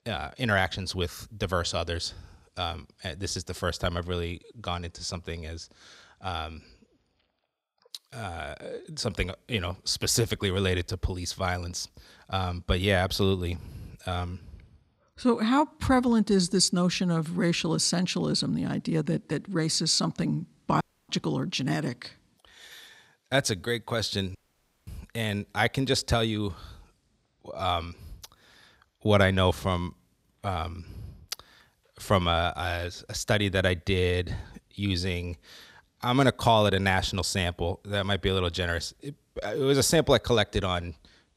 interactions with diverse others. Um, this is the first time I've really gone into something as um, uh, something you know specifically related to police violence. Um, but yeah, absolutely. Um, so, how prevalent is this notion of racial essentialism—the idea that, that race is something biological or genetic? That's a great question, and I can just tell you um, what I know from um, from a, a, a study that I did using—I'm going to call it a national sample. That might be a little generous. It, it was a sample I collected on